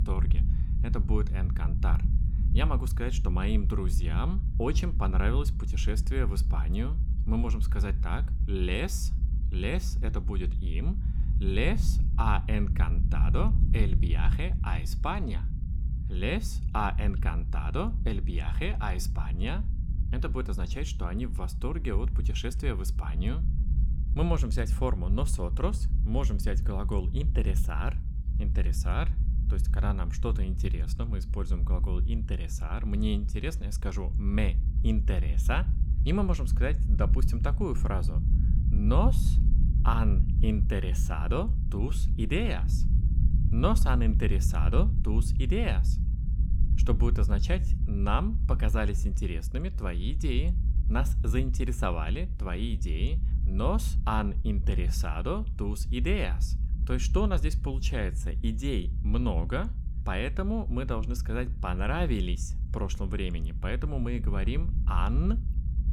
Это будет encantar. Я могу сказать, что моим друзьям очень понравилось путешествие в Испанию. Мы можем сказать так. Les, лес это будет им. Les, а encantado, el viaje а испания. «Les ha encantado el viaje a España». Это будет означать, что они в восторге от путешествия в Испанию. Мы можем взять форму «nosotros». Можем взять глагол interesar", «interesar». То есть, когда нам что-то интересно, мы используем глагол «interesar». Мне интересно, я скажу «me interesa». И мы можем сказать, допустим, такую фразу. «Nos han interesado tus ideas». «Nos an interesado tus ideas». Что будет означать «нам показались интересными твои идеи», «нас заинтересовали твои идеи». «Nos an interesado tus ideas». То есть, что у нас здесь получается? Идей много, поэтому мы должны сказать «понравились» в прошлом времени, поэтому мы говорим «an»,